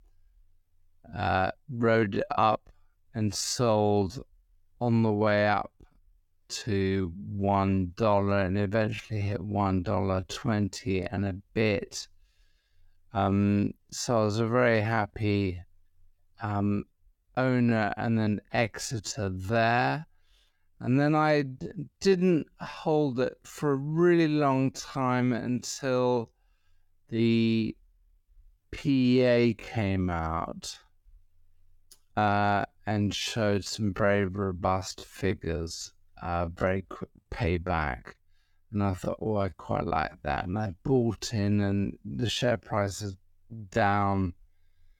uh, rode it up and sold on the way up to $1, and eventually hit $1.20 and a bit. Um, so I was a very happy um, owner and then Exeter there. And then I d- didn't hold it for a really long time until the PEA came out uh, and showed some very robust figures, uh, very quick payback. And I thought, oh, I quite like that. And I bought in, and the share price is down